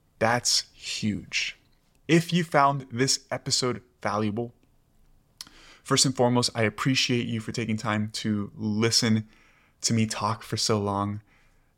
That's huge. If you found this episode valuable, first and foremost, I appreciate you for taking time to listen to me talk for so long.